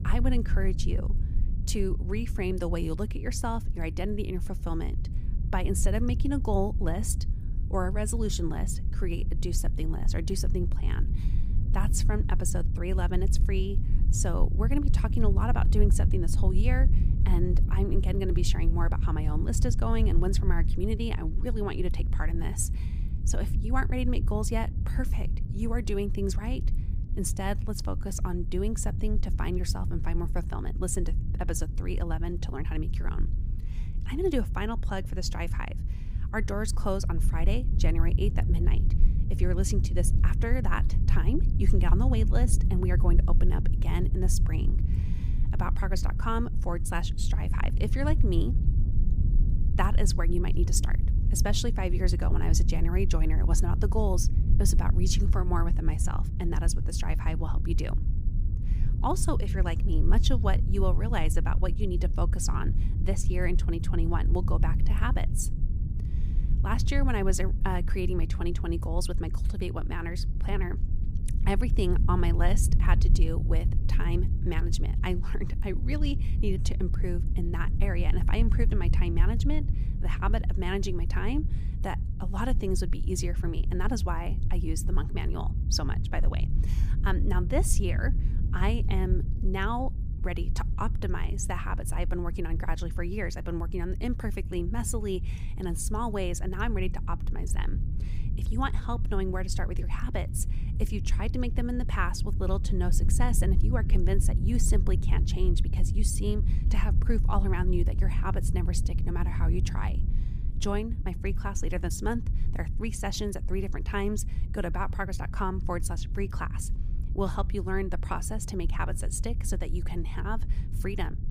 I would encourage you to reframe the way you look at yourself, your identity, and your fulfillment. By instead of making a goal list or a resolution list, create a do something list or do something plan. That's from episode 311. It's free. So, we're gonna be talking a lot about doing something this whole year. And I'm again gonna be sharing more about how my own list is going and ones from our community. I really want you to take part in this. So, if you aren't ready to make goals yet, perfect. You are doing things right. Instead, let's focus on doing something to find yourself and find more fulfillment. Listen to episode 311 to learn how to make your own. I'm going to do a final plug for the strive hive. Our doors close on Friday, January 8th at midnight. If you're listening to this after that time, you can get on the wait list and we are going to open up again in the spring about progress.com forward slash strive hive. If you're like me, that is where you might need to start. Especially five years ago when I was a January joiner, it was not the goals. It was about reaching for more within myself. And that is what the strive hive will help you do. Also, if you're like me, much of what you will realize about what you need to focus on this year in 2021 will go back to habits. Last year, when I was uh, creating my 2020 goals with my Cultivate What Matters planner, everything on my list had to do with time management. I learned I really needed to improve in that area. And if I improved in my time management, the habit of managing my time, that a lot of things would be easier for me. And that is why I use the Monk Manual so much, by the way. Um, now, this year, I am now ready to optimize the habits I have been working on gradually for years. I've been working on them imperfectly, messily, and in small ways, and now I'm ready to optimize them. If you want help knowing where to start with your habits, if you tried to make them in the past with little to no success, and if you are convinced that you simply can't change because you seem to have proof all around you that your habits never stick no matter how you try, join my free class later this month. There are three sessions at three different times. Go to aboutprogress.com forward slash free class. Will help you learn the process to make habits that stick so that you can have freedom